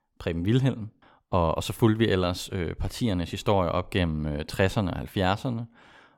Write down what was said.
Preben Vilhelm. Og, og så fulgte vi ellers øh, partiernes historie op gennem øh, 60'erne, 70'erne